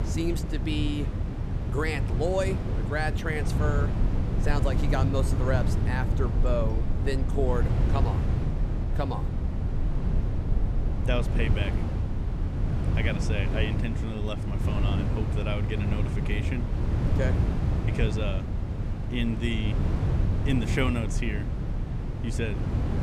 seems to be Grant Loy, the grad transfer. Sounds like he got most of the reps after Bow Thin Cord. Come on. Come on. That was payback. I got to say, I intentionally left my phone on and hoped that I would get a notification. Okay. Because uh in the in the show notes here, you said